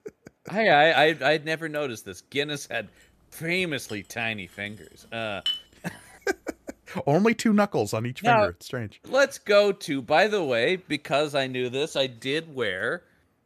i i i never noticed this guinness had Famously tiny fingers. uh Only two knuckles on each now, finger. It's strange. Let's go to, by the way, because I knew this, I did wear